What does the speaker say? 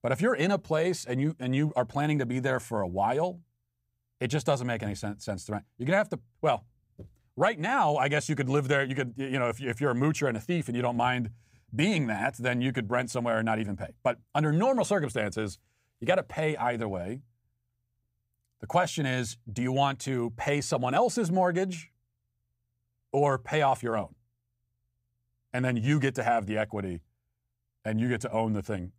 But if you're in a place and you and you are planning to be there for a while, it just doesn't make any sense, sense to rent. You're gonna to have to well, right now, I guess you could live there you could you know if, you, if you're a moocher and a thief and you don't mind being that, then you could rent somewhere and not even pay. But under normal circumstances, you got to pay either way. The question is, do you want to pay someone else's mortgage or pay off your own? And then you get to have the equity and you get to own the thing